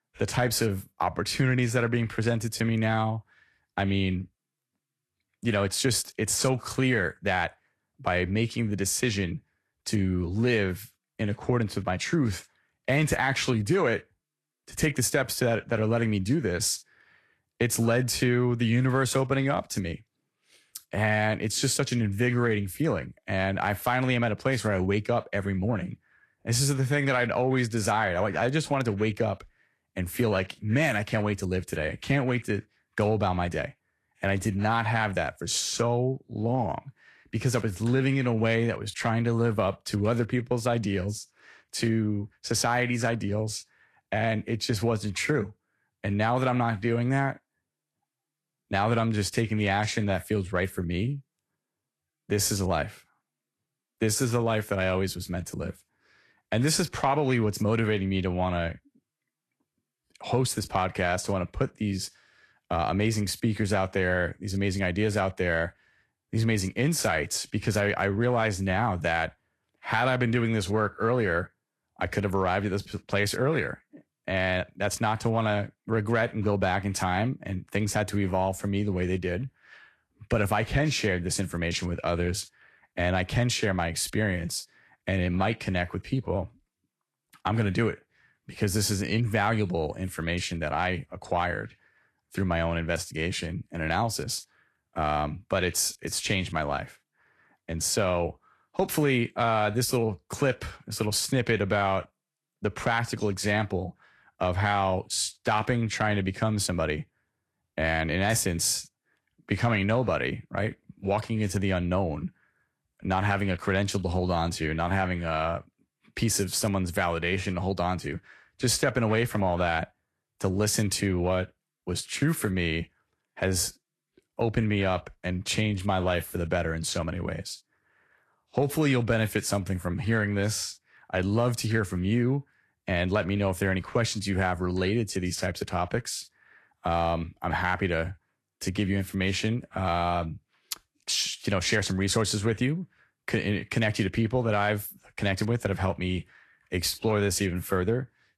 The types of opportunities that are being presented to me now, I mean, you know, it's just it's so clear that. By making the decision to live in accordance with my truth and to actually do it, to take the steps that are letting me do this, it's led to the universe opening up to me. And it's just such an invigorating feeling. And I finally am at a place where I wake up every morning. This is the thing that I'd always desired. I just wanted to wake up and feel like, man, I can't wait to live today. I can't wait to go about my day. And I did not have that for so long because I was living in a way that was trying to live up to other people's ideals, to society's ideals, and it just wasn't true. And now that I'm not doing that, now that I'm just taking the action that feels right for me, this is a life. This is a life that I always was meant to live. And this is probably what's motivating me to want to host this podcast, to want to put these uh, amazing speakers out there, these amazing ideas out there. These amazing insights because I, I realize now that had I been doing this work earlier, I could have arrived at this place earlier. And that's not to want to regret and go back in time and things had to evolve for me the way they did. But if I can share this information with others and I can share my experience and it might connect with people, I'm going to do it because this is invaluable information that I acquired through my own investigation and analysis. Um, but it's it's changed my life, and so hopefully uh, this little clip, this little snippet about the practical example of how stopping trying to become somebody, and in essence becoming nobody, right, walking into the unknown, not having a credential to hold on to, not having a piece of someone's validation to hold on to, just stepping away from all that to listen to what was true for me has open me up and change my life for the better in so many ways hopefully you'll benefit something from hearing this I'd love to hear from you and let me know if there are any questions you have related to these types of topics um, I'm happy to, to give you information um, sh- you know share some resources with you co- connect you to people that I've connected with that have helped me explore this even further